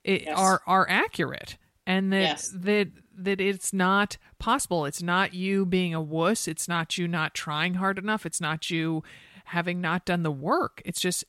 it yes. are are accurate, and that, yes. that that it's not possible it's not you being a wuss, it's not you not trying hard enough, it's not you having not done the work it's just